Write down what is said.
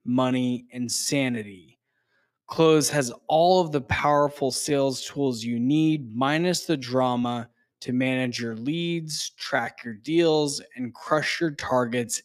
money, and sanity. Close has all of the powerful sales tools you need, minus the drama, to manage your leads, track your deals, and crush your targets